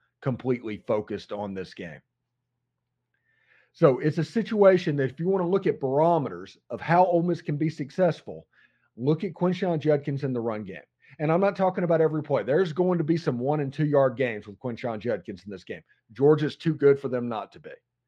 completely focused on this game. So it's a situation that, if you want to look at barometers of how Ole Miss can be successful, look at Quinshawn Judkins in the run game. And I'm not talking about every play. There's going to be some one and two yard games with Quinchon Judkins in this game. Georgia's too good for them not to be.